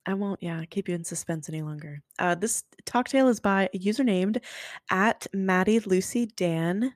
I won't, yeah, keep you in suspense any longer. Uh, this talk tale is by a user named at Maddie Lucy Dan,